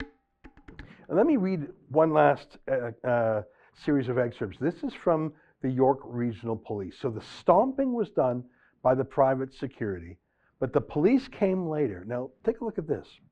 Now, let me read one last uh, uh, series of excerpts. This is from the York Regional Police. So the stomping was done by the private security, but the police came later. Now, take a look at this.